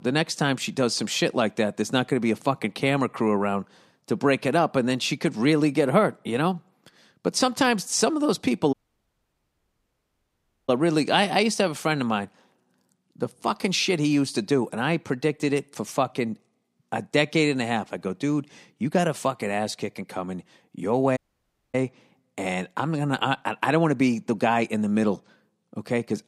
the next time she does some shit like that, there's not going to be a fucking camera crew around to break it up, and then she could really get hurt, you know. But sometimes some of those people are really. I, I used to have a friend of mine the fucking shit he used to do and i predicted it for fucking a decade and a half i go dude you got a fucking ass-kicking coming your way and i'm gonna i, I don't want to be the guy in the middle okay because